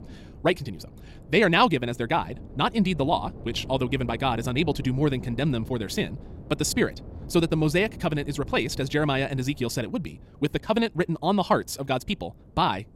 Wright continues, though. They are now given as their guide, not indeed the law, which, although given by God, is unable to do more than condemn them for their sin, but the Spirit. So, that the Mosaic covenant is replaced, as Jeremiah and Ezekiel said it would be, with the covenant written on the hearts of God's people by